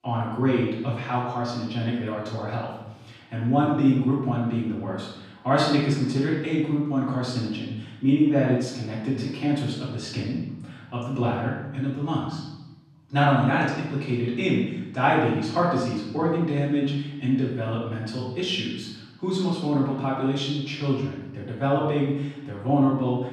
on a grade of how carcinogenic they are to our health. And one being group one, being the worst. Arsenic is considered a group one carcinogen, meaning that it's connected to cancers of the skin, of the bladder, and of the lungs. Not only that it's implicated in diabetes, heart disease, organ damage and developmental issues. Who's the most vulnerable population? Children. They're developing, they're vulnerable.